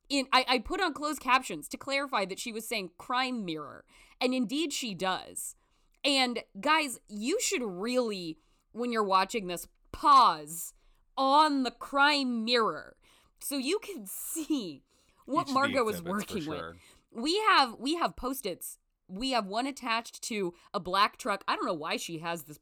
In, I, I put on closed captions to clarify that she was saying crime mirror and indeed she does and guys you should really when you're watching this pause on the crime mirror so you can see what Margo was working sure. with we have we have post-its we have one attached to a black truck I don't know why she has this